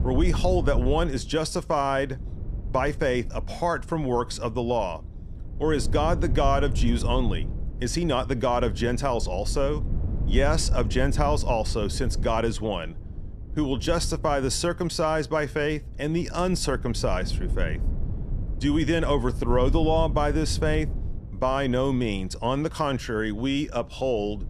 For we hold that one is justified by faith apart from works of the law. Or is God the God of Jews only? Is he not the God of Gentiles also? Yes, of Gentiles also, since God is one. Who will justify the circumcised by faith and the uncircumcised through faith? Do we then overthrow the law by this faith? By no means. On the contrary, we uphold